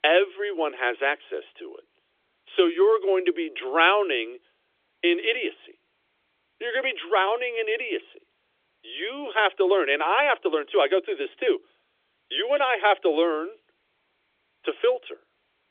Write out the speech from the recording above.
Everyone has access to it, so you're going to be drowning in idiocy. You're going to be drowning in idiocy. You have to learn, and I have to learn too. I go through this too. You and I have to learn to filter.